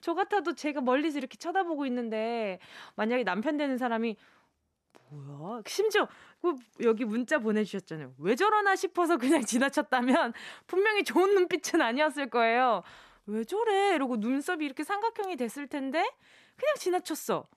저 같아도 제가 멀리서 이렇게 쳐다보고 있는데, 만약에 남편 되는 사람이, 뭐야? 심지어, 여기 문자 보내주셨잖아요. 왜 저러나 싶어서 그냥 지나쳤다면, 분명히 좋은 눈빛은 아니었을 거예요. 왜 저래? 이러고 눈썹이 이렇게 삼각형이 됐을 텐데, 그냥 지나쳤어.